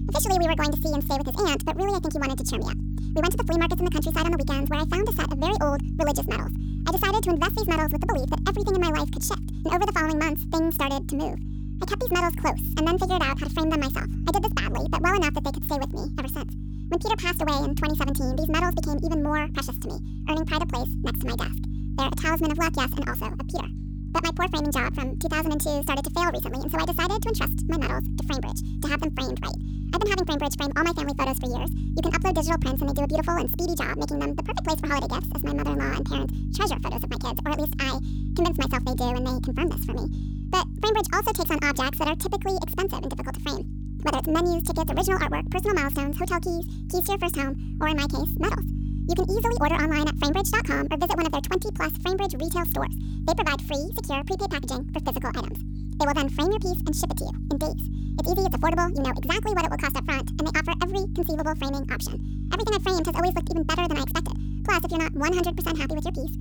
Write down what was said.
Officially, we were going to see and stay with his aunt, but really, I think he wanted to cheer me up. We went to the flea markets in the countryside on the weekends where I found a set of very old religious medals. I decided to invest these medals with the belief that everything in my life could shift, and over the following months, things started to move. I kept these medals close and then figured out how to frame them myself. I did this badly, but well enough that they could stay with me ever since. When Peter passed away in 2017, these medals became even more precious to me. Earning pride of place next to my desk. They're a talisman of luck, yes, and also of Peter. But my poor framing job from 2002 started to fail recently, and so I decided to entrust my medals to FrameBridge to have them framed right. I've been having FrameBridge frame all my family photos for years. You can upload digital prints, and they do a beautiful and speedy job, making them the perfect place for holiday gifts, as my mother in law and parents treasure photos of my kids, or at least I convince myself they do and they confirm this for me. But Framebridge also takes on objects that are typically expensive and difficult to frame. Whether it's menus, tickets, original artwork, personal milestones, hotel keys, keys to your first home, or in my case, medals. You can easily order online at framebridge.com or visit one of their 20 plus Framebridge retail stores. They provide free, secure, prepaid packaging for physical items. They will then frame your piece and ship it to you in days. It's easy, it's affordable, you know exactly what it will cost up front, and they offer every conceivable framing option. Everything I've framed has always looked even better than I expected. Plus, if you're not 100% happy with your piece,